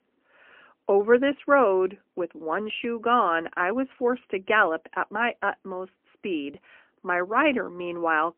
Over this road, with one shoe gone, I was forced to gallop at my utmost speed, my rider, meanwhile,